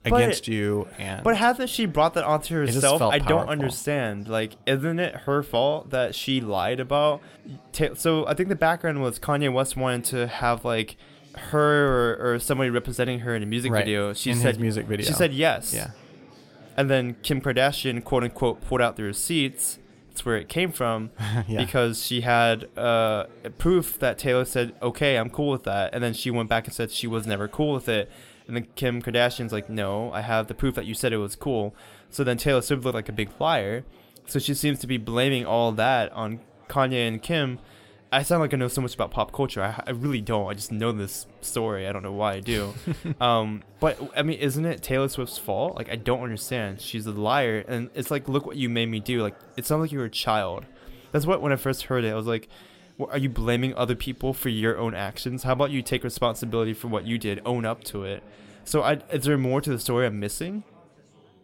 against it, you. And but how not she brought that onto herself? I powerful. don't understand. Like, isn't it her fault that she lied about? So I think the background was Kanye West wanted to have like her or, or somebody representing her in a music right. video. She in said, his music video. She said yes. Yeah. And then Kim Kardashian, quote unquote, pulled out the receipts. That's where it came from yeah. because she had uh, proof that Taylor said, Okay, I'm cool with that. And then she went back and said she was never cool with it. And then Kim Kardashian's like, No, I have the proof that you said it was cool. So then Taylor sort of looked like a big flyer. So she seems to be blaming all that on Kanye and Kim. I sound like I know so much about pop culture. I, I really don't. I just know this story. I don't know why I do. um, but I mean, isn't it Taylor Swift's fault? Like I don't understand. She's a liar, and it's like, look what you made me do. Like it sounds like you were a child. That's what when I first heard it, I was like, well, Are you blaming other people for your own actions? How about you take responsibility for what you did? Own up to it. So, I, is there more to the story I'm missing?